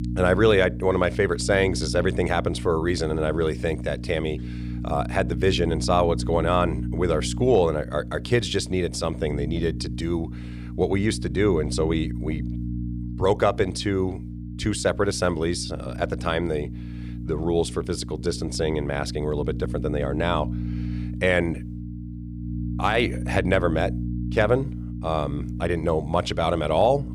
And I really, I, one of my favorite sayings is everything happens for a reason. And I really think that Tammy uh, had the vision and saw what's going on with our school. And our, our kids just needed something. They needed to do what we used to do. And so we, we broke up into two separate assemblies uh, at the time they the rules for physical distancing and masking were a little bit different than they are now, and I had never met Kevin. Um, I didn't know much about him at all.